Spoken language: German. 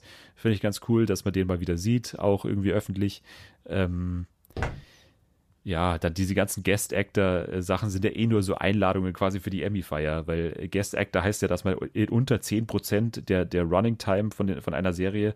Finde ich ganz cool, dass man den mal wieder sieht, auch irgendwie öffentlich. Ähm ja, dann diese ganzen Guest Actor Sachen sind ja eh nur so Einladungen quasi für die Emmy-Feier, weil Guest Actor heißt ja, dass man unter 10% der, der Running Time von, von einer Serie